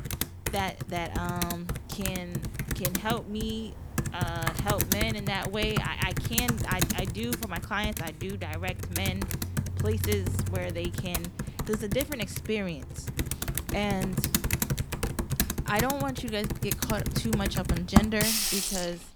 that, that um can can help me uh help men in that way. I, I can, I, I do for my clients, I do direct men places where they can because it's a different experience. And I don't want you guys to get caught up too much up on gender because